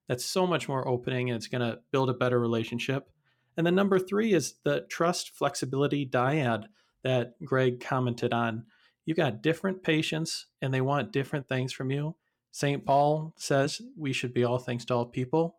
That's so much more opening and it's going to build a better relationship. And then number three is the trust flexibility dyad that Greg commented on. You've got different patients and they want different things from you. St. Paul says we should be all things to all people,